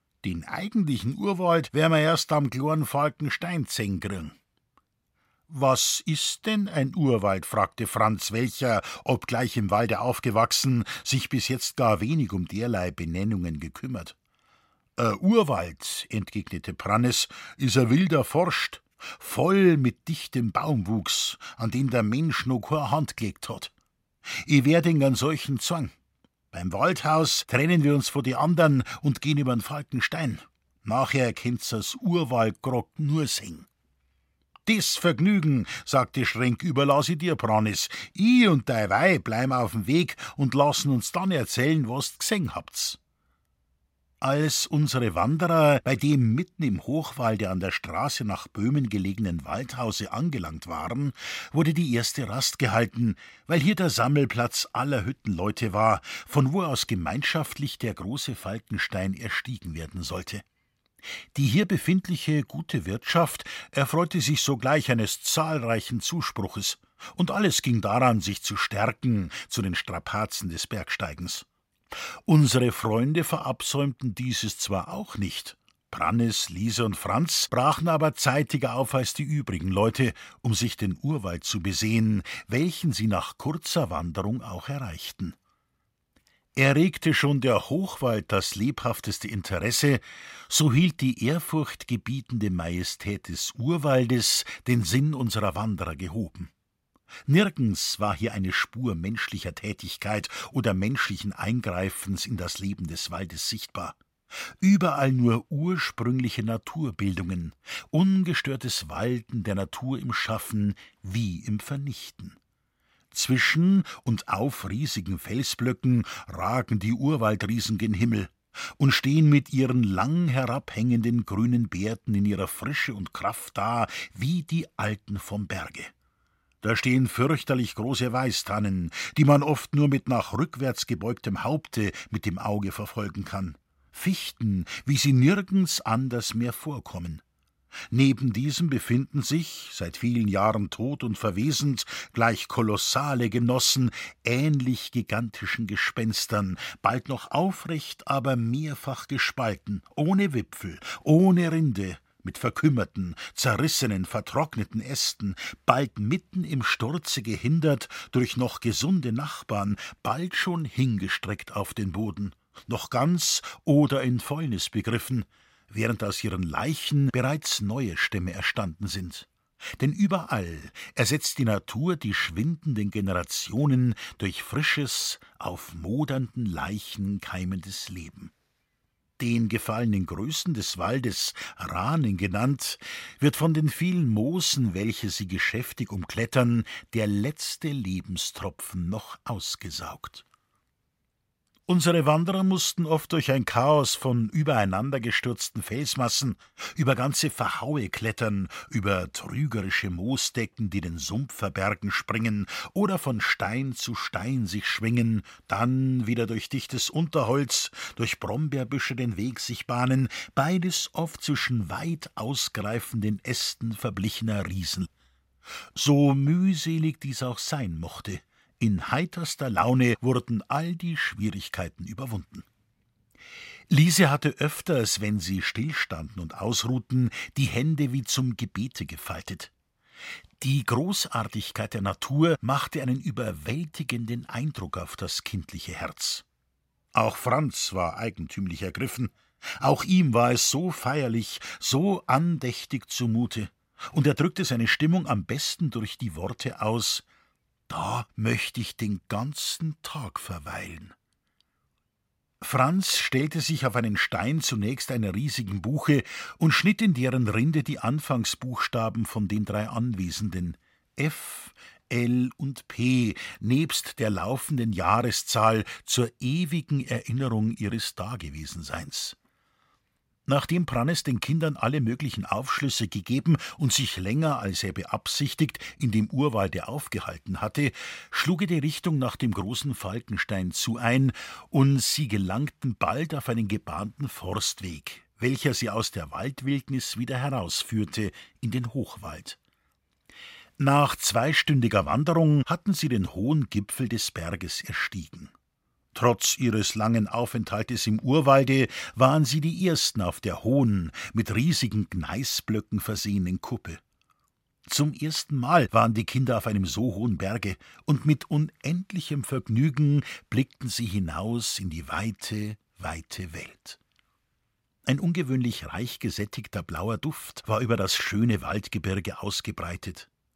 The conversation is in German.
Den eigentlichen Urwald wär ma erst am klaren Falkenstein zengrillen. Was ist denn ein Urwald? Fragte Franz, welcher, obgleich im Walde aufgewachsen, sich bis jetzt gar wenig um derlei Benennungen gekümmert. Ein Urwald, entgegnete Prannes, ist ein wilder Forst, voll mit dichtem Baumwuchs, an dem der Mensch noch keine Hand gelegt hat. Ich werde ihn an solchen Zwang. Beim Waldhaus trennen wir uns vor die andern und gehen über den Falkenstein. Nachher kennt's das Urwaldgrock nur sing. Dies Vergnügen, sagte Schränk »überlasse dir, Branis. I und dei Wei bleiben dem Weg und lassen uns dann erzählen, was gesehen habts. Als unsere Wanderer bei dem mitten im Hochwalde der an der Straße nach Böhmen gelegenen Waldhause angelangt waren, wurde die erste Rast gehalten, weil hier der Sammelplatz aller Hüttenleute war, von wo aus gemeinschaftlich der große Falkenstein erstiegen werden sollte. Die hier befindliche gute Wirtschaft erfreute sich sogleich eines zahlreichen Zuspruches, und alles ging daran, sich zu stärken zu den Strapazen des Bergsteigens. Unsere Freunde verabsäumten dieses zwar auch nicht Brannis, Lise und Franz brachen aber zeitiger auf als die übrigen Leute, um sich den Urwald zu besehen, welchen sie nach kurzer Wanderung auch erreichten. Erregte schon der Hochwald das lebhafteste Interesse, so hielt die ehrfurcht gebietende Majestät des Urwaldes den Sinn unserer Wanderer gehoben. Nirgends war hier eine Spur menschlicher Tätigkeit oder menschlichen Eingreifens in das Leben des Waldes sichtbar, überall nur ursprüngliche Naturbildungen, ungestörtes Walten der Natur im Schaffen wie im Vernichten. Zwischen und auf riesigen Felsblöcken ragen die Urwaldriesen gen Himmel und stehen mit ihren lang herabhängenden grünen Bärten in ihrer Frische und Kraft da wie die alten vom Berge. Da stehen fürchterlich große Weißtannen, die man oft nur mit nach rückwärts gebeugtem Haupte mit dem Auge verfolgen kann, Fichten, wie sie nirgends anders mehr vorkommen. Neben diesem befinden sich seit vielen Jahren tot und verwesend gleich kolossale Genossen ähnlich gigantischen Gespenstern, bald noch aufrecht, aber mehrfach gespalten, ohne Wipfel, ohne Rinde, mit verkümmerten, zerrissenen, vertrockneten Ästen, bald mitten im Sturze gehindert durch noch gesunde Nachbarn, bald schon hingestreckt auf den Boden, noch ganz oder in Fäulnis begriffen. Während aus ihren Leichen bereits neue Stämme erstanden sind. Denn überall ersetzt die Natur die schwindenden Generationen durch frisches, auf modernden Leichen keimendes Leben. Den gefallenen Größen des Waldes, Rahnen genannt, wird von den vielen Moosen, welche sie geschäftig umklettern, der letzte Lebenstropfen noch ausgesaugt. Unsere Wanderer mussten oft durch ein Chaos von übereinandergestürzten Felsmassen, über ganze Verhaue klettern, über trügerische Moosdecken, die den Sumpf verbergen springen, oder von Stein zu Stein sich schwingen, dann wieder durch dichtes Unterholz, durch Brombeerbüsche den Weg sich bahnen, beides oft zwischen weit ausgreifenden Ästen verblichener Riesen. So mühselig dies auch sein mochte, in heiterster Laune wurden all die Schwierigkeiten überwunden. Lise hatte öfters, wenn sie stillstanden und ausruhten, die Hände wie zum Gebete gefaltet. Die Großartigkeit der Natur machte einen überwältigenden Eindruck auf das kindliche Herz. Auch Franz war eigentümlich ergriffen, auch ihm war es so feierlich, so andächtig zumute, und er drückte seine Stimmung am besten durch die Worte aus, da möchte ich den ganzen Tag verweilen. Franz stellte sich auf einen Stein zunächst einer riesigen Buche und schnitt in deren Rinde die Anfangsbuchstaben von den drei Anwesenden F, L und P nebst der laufenden Jahreszahl zur ewigen Erinnerung ihres Dagewesenseins. Nachdem Prannes den Kindern alle möglichen Aufschlüsse gegeben und sich länger als er beabsichtigt in dem Urwalde aufgehalten hatte, schlug er die Richtung nach dem großen Falkenstein zu ein und sie gelangten bald auf einen gebahnten Forstweg, welcher sie aus der Waldwildnis wieder herausführte in den Hochwald. Nach zweistündiger Wanderung hatten sie den hohen Gipfel des Berges erstiegen. Trotz ihres langen Aufenthaltes im Urwalde waren sie die Ersten auf der hohen, mit riesigen Gneisblöcken versehenen Kuppe. Zum ersten Mal waren die Kinder auf einem so hohen Berge und mit unendlichem Vergnügen blickten sie hinaus in die weite, weite Welt. Ein ungewöhnlich reich gesättigter blauer Duft war über das schöne Waldgebirge ausgebreitet